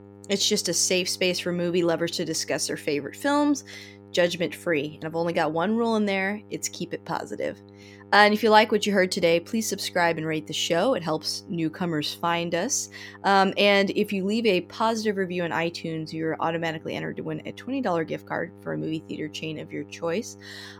It's just a safe space for movie lovers to discuss their favorite films, judgment free. And I've only got one rule in there. It's keep it positive. And if you like what you heard today, please subscribe and rate the show. It helps newcomers find us. Um, and if you leave a positive review on iTunes, you're automatically entered to win a $20 gift card for a movie theater chain of your choice.